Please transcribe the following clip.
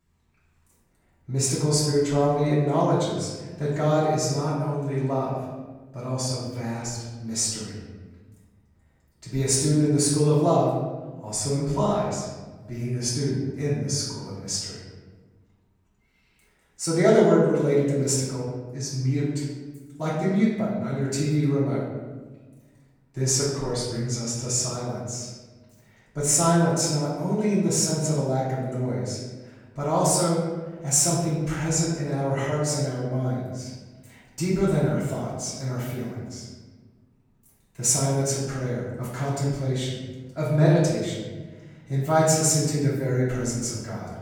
Mystical spirituality acknowledges that God is not only love, but also vast mystery. To be a student in the school of love also implies being a student in the school of mystery. So, the other word related to mystical is mute, like the mute button on your TV remote. This, of course, brings us to silence. But silence not only in the sense of a lack of noise, but also as something present in our hearts and our minds, deeper than our thoughts and our feelings. The silence of prayer, of contemplation, of meditation invites us into the very presence of God.